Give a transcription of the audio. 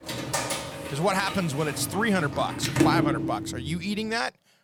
Because what happens when it's 300 bucks or 500 bucks? Are you eating that